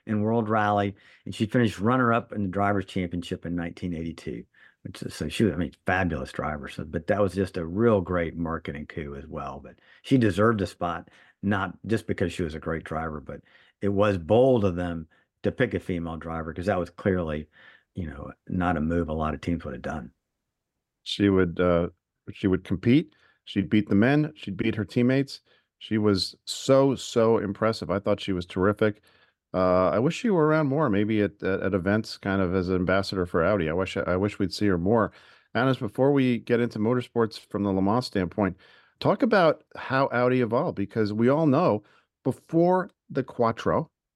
in World Rally, and she finished runner up in the Drivers' Championship in 1982 so she was i mean fabulous driver so, but that was just a real great marketing coup as well but she deserved the spot not just because she was a great driver but it was bold of them to pick a female driver because that was clearly you know not a move a lot of teams would have done she would uh she would compete she'd beat the men she'd beat her teammates she was so so impressive i thought she was terrific uh, I wish you were around more, maybe at, at at events, kind of as an ambassador for Audi. I wish I wish we'd see her more. And before, we get into motorsports from the Le Mans standpoint, talk about how Audi evolved because we all know before the Quattro